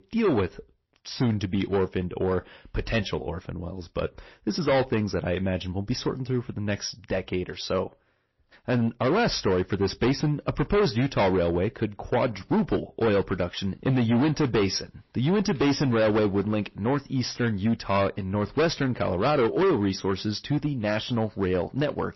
deal with soon to be orphaned or potential orphan wells, but this is all things that I imagine will be sorting through for the next decade or so. And our last story for this basin, a proposed Utah railway could quadruple oil production in the Uinta Basin. The Uinta Basin Railway would link northeastern Utah and Northwestern Colorado oil resources to the National Rail